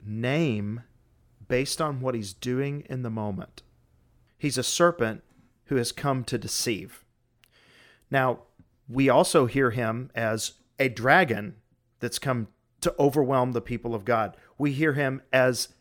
name based on what he's doing in the moment he's a serpent who has come to deceive now we also hear him as a dragon that's come to overwhelm the people of God we hear him as